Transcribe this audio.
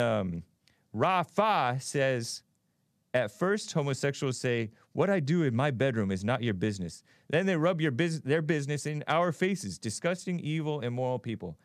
um, Rafa says, at first, homosexuals say, what I do in my bedroom is not your business. Then they rub your biz- their business in our faces. Disgusting, evil, immoral people.